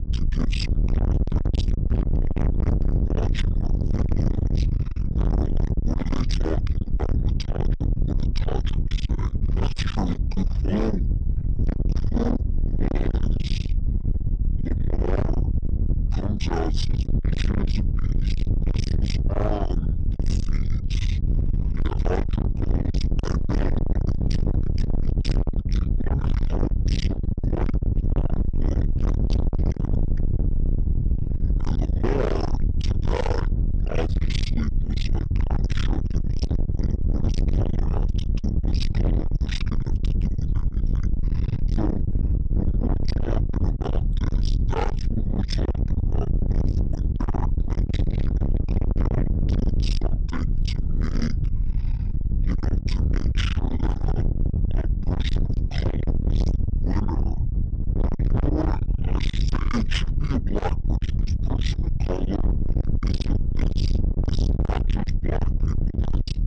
to give some context to people that may be watching our videos that are like, "What are they talking about with Todrick? What did Todrick say?" That's true. The Good quote, point. The quote was, "Lamar comes out says Misha is a beast." This was on the feeds. Yeah. Todrick goes, "I know," but in 2022, do you want to help some white blonde girl get to the end? And Lamar to that obviously was like kind of shook. He was like, wait, what does color have to do? What's color of her skin have to do with anything? So when we're talking about this, that's what we're talking about with when Derek mentions, you know, the cookout did something to make, you know, to make sure that a, a person of color was the winner or, you know what I should say, it should be a black person because person of color is, is, is not just black people. That's